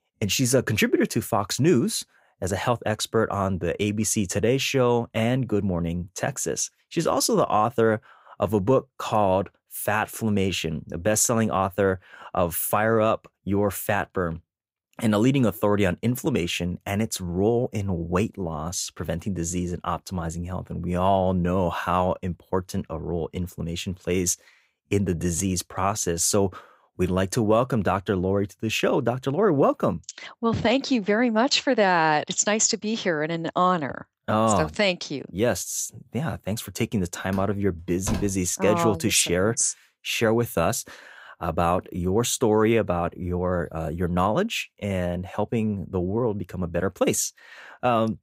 and she's a contributor to Fox News as a health expert on the ABC Today show and Good Morning Texas. She's also the author of a book called fat flammation the best-selling author of fire up your fat burn and a leading authority on inflammation and its role in weight loss preventing disease and optimizing health and we all know how important a role inflammation plays in the disease process so we'd like to welcome dr Lori to the show dr laurie welcome well thank you very much for that it's nice to be here and an honor Oh, so thank you. Yes, yeah. Thanks for taking the time out of your busy, busy schedule oh, to share, so nice. share with us about your story, about your uh, your knowledge, and helping the world become a better place. Um,